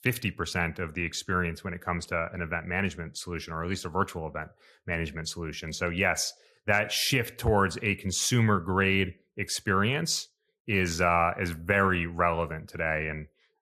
fifty percent of the experience when it comes to an event management solution, or at least a virtual event management solution. So yes, that shift towards a consumer grade experience is uh, is very relevant today, and